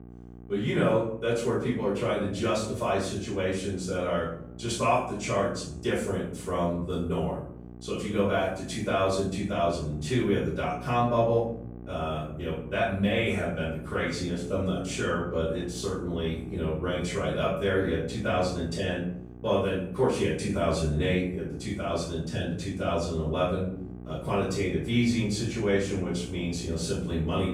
but you know that's where people are trying to justify situations that are just off the charts different from the norm so if you go back to 2000 2002 we had the dot com bubble uh, you know that may have been the craziest i'm not sure but it certainly you know ranks right up there you had 2010 well then of course you had 2008 you had the 2010 to 2011 uh, quantitative easing situation which means you know simply money